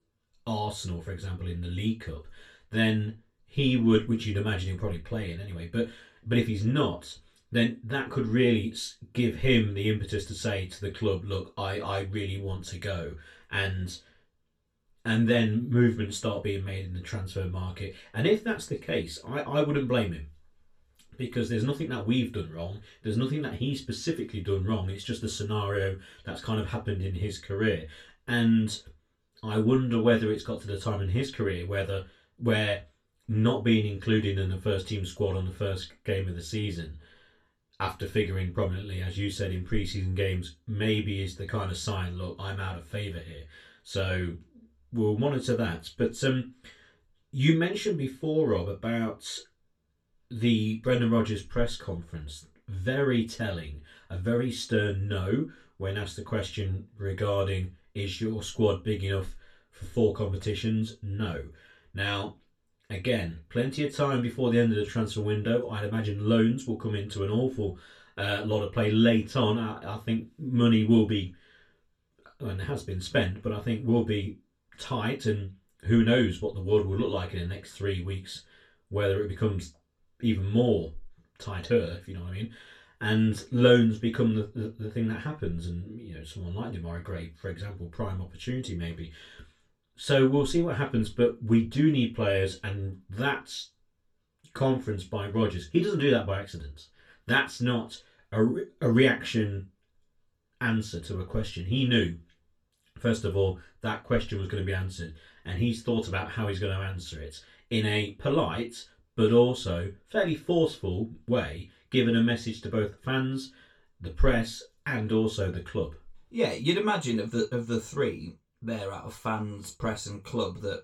Arsenal, for example, in the League Cup, then he would, which you'd imagine he'll probably play in anyway, but but if he's not then that could really give him the impetus to say to the club, look, i, I really want to go. and and then movements start being made in the transfer market. and if that's the case, I, I wouldn't blame him. because there's nothing that we've done wrong. there's nothing that he's specifically done wrong. it's just a scenario that's kind of happened in his career. and i wonder whether it's got to the time in his career, where, the, where not being included in the first team squad on the first game of the season, after figuring prominently as you said in preseason games maybe is the kind of sign look i'm out of favour here so we'll monitor that but um, you mentioned before rob about the brendan rogers press conference very telling a very stern no when asked the question regarding is your squad big enough for four competitions no now again plenty of time before the end of the transfer window i'd imagine loans will come into an awful uh, lot of play late on i, I think money will be and well, has been spent but i think will be tight and who knows what the world will look like in the next 3 weeks whether it becomes even more tight her if you know what i mean and loans become the, the, the thing that happens and you know someone like demari gray for example prime opportunity maybe so we'll see what happens but we do need players and that's conference by Rogers. he doesn't do that by accident that's not a, re- a reaction answer to a question he knew first of all that question was going to be answered and he's thought about how he's going to answer it in a polite but also fairly forceful way given a message to both the fans the press and also the club yeah you'd imagine of the of the three there out of fans press and club that